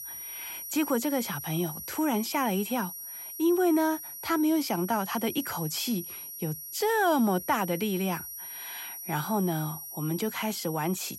。结果这个小朋友突然吓了一跳，因为呢，他没有想到他的一口气有这么大的力量。然后呢，我们就开始玩起